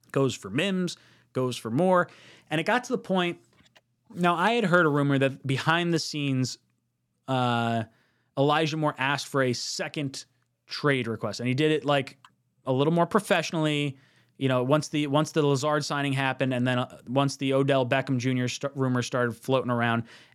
goes for Mims, goes for Moore, and it got to the point. Now, I had heard a rumor that behind the scenes, uh, Elijah Moore asked for a second trade request. And he did it like a little more professionally, you know, once the once the Lazard signing happened and then uh, once the Odell Beckham Jr. St- rumor started floating around.